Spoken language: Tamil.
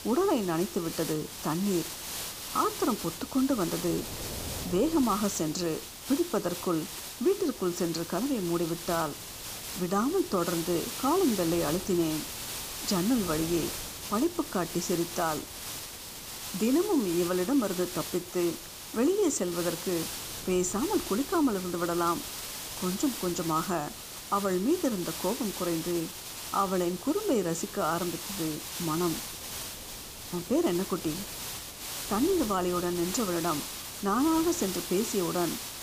உடலை நனைத்து விட்டது தண்ணீர் ஆத்திரம் பொத்துக்கொண்டு வந்தது வேகமாக சென்று பிடிப்பதற்குள் வீட்டிற்குள் சென்று கதவை மூடிவிட்டால் விடாமல் தொடர்ந்து காலிங் பெல்லை அழுத்தினேன் ஜன்னல் வழியே பளிப்பு காட்டி சிரித்தாள் தினமும் இவளிடமிருந்து தப்பித்து வெளியே செல்வதற்கு பேசாமல் குளிக்காமல் இருந்து விடலாம் கொஞ்சம் கொஞ்சமாக அவள் மீது இருந்த கோபம் குறைந்து அவளின் குறும்பை ரசிக்க ஆரம்பித்தது மனம் உன் பேர் என்ன குட்டி தண்ணீர் வாளியுடன் நின்றவளிடம் நானாக சென்று